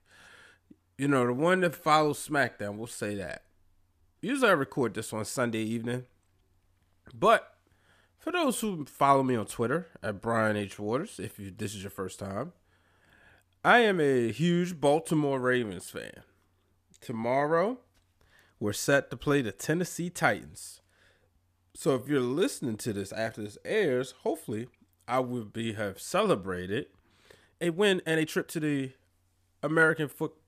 You know, the one that follows SmackDown. We'll say that usually I record this on Sunday evening. But for those who follow me on Twitter at Brian H. Waters, if you, this is your first time. I am a huge Baltimore Ravens fan. Tomorrow, we're set to play the Tennessee Titans. So if you're listening to this after this airs, hopefully I will be have celebrated a win and a trip to the American